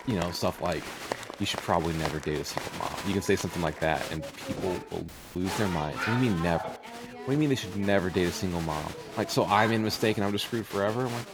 you know stuff like you should probably never date a single mom. You can say something like that and people will lose their minds. What do you mean never? What do you mean they should never date a single mom? Like so, I'm in mistake and I'm just screwed forever. I'm like,